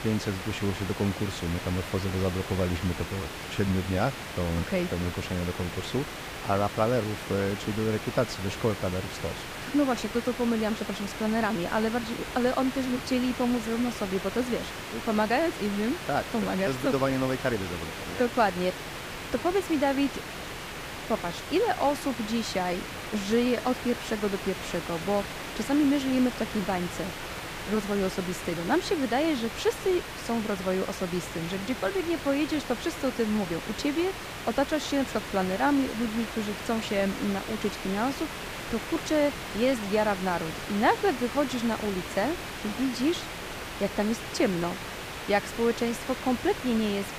zgłosiło się do konkursu metamorfozy, bo zablokowaliśmy to po siedmiu hmm. dniach, to okay. tam zgłoszenia do konkursu, a na planerów, czyli do rekrutacji, do szkoły planerów 100 osób. No właśnie, to to pomyliłam, przepraszam, z planerami, ale, bardziej, ale oni też by chcieli pomóc hmm. zarówno sobie, bo to wiesz, pomagając innym... Tak, pomaga, to też zbudowanie to... nowej kariery zawodowej, nie? Dokładnie. To powiedz mi, Dawid, Popatrz, ile osób dzisiaj żyje od pierwszego do pierwszego, bo czasami my żyjemy w takiej bańce rozwoju osobistego. Nam się wydaje, że wszyscy są w rozwoju osobistym, że gdziekolwiek nie pojedziesz, to wszyscy o tym mówią. U ciebie otaczasz się na przykład planerami, ludźmi, którzy chcą się nauczyć finansów, to kurczę, jest wiara w naród. I nagle wychodzisz na ulicę i widzisz, jak tam jest ciemno. Jak społeczeństwo kompletnie nie jest w